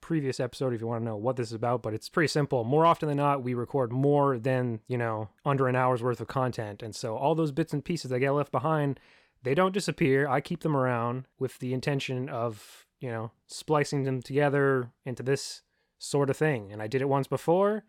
previous episode if you wanna know what this is about, but it's pretty simple. More often than not, we record more than, you know, under an hour's worth of content. And so all those bits and pieces that get left behind, they don't disappear. I keep them around with the intention of, you know, splicing them together into this sort of thing. And I did it once before,